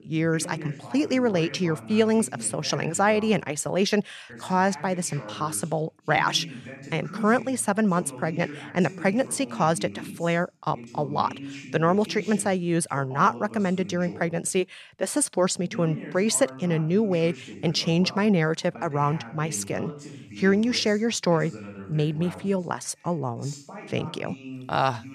years. I completely relate to your feelings of social anxiety and isolation caused by this impossible rash. I am currently 7 months pregnant and the pregnancy caused it to flare up a lot. The normal treatments I use are not recommended during pregnancy. This has forced me to embrace it in a new way and change my narrative around my skin. Hearing you share your story made me feel less alone. Thank you. Uh,